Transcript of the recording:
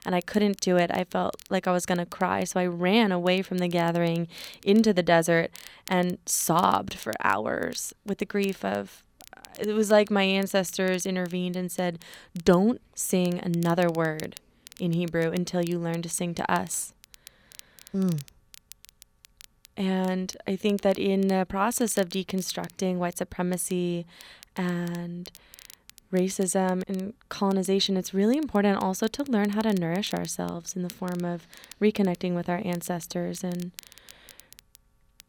and i couldn't do it i felt like i was going to cry so i ran away from the gathering into the desert and sobbed for hours with the grief of it was like my ancestors intervened and said don't sing another word in Hebrew, until you learn to sing to us. Mm. And I think that in the process of deconstructing white supremacy and racism and colonization, it's really important also to learn how to nourish ourselves in the form of reconnecting with our ancestors. And